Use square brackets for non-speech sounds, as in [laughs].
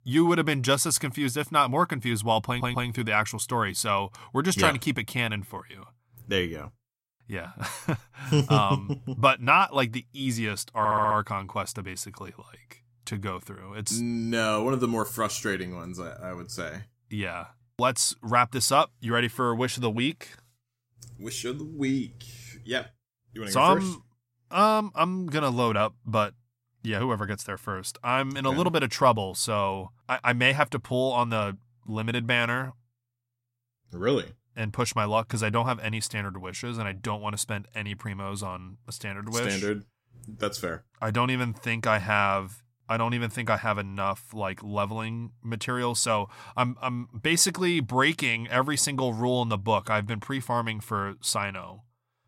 you would have been just as confused if not more confused while playing through the actual story so we're just trying yeah. to keep it canon for you there you go yeah [laughs] um, [laughs] but not like the easiest archon quest to basically like to go through it's no one of the more frustrating ones i, I would say yeah let's wrap this up you ready for wish of the week wish of the week yeah you want to so go first I'm, um i'm gonna load up but yeah whoever gets there first i'm in a yeah. little bit of trouble so I, I may have to pull on the limited banner really and push my luck cuz i don't have any standard wishes and i don't want to spend any primos on a standard wish standard that's fair i don't even think i have i don't even think i have enough like leveling material so i'm i'm basically breaking every single rule in the book i've been pre farming for sino